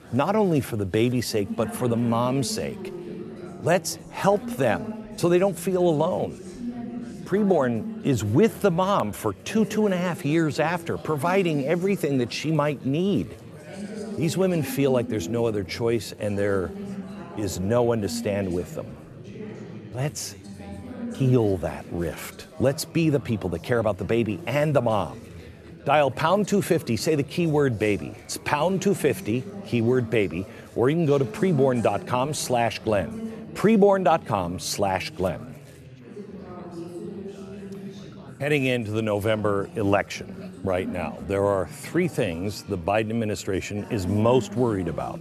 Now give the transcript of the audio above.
not only for the baby's sake, but for the mom's sake. Let's help them so they don't feel alone. Preborn is with the mom for two, two and a half years after, providing everything that she might need. These women feel like there's no other choice and they're. Is no one to stand with them. Let's heal that rift. Let's be the people that care about the baby and the mom. Dial pound two fifty, say the keyword baby. It's pound two fifty, keyword baby, or you can go to preborn.com slash Glenn. Preborn.com slash Glenn. Heading into the November election right now, there are three things the Biden administration is most worried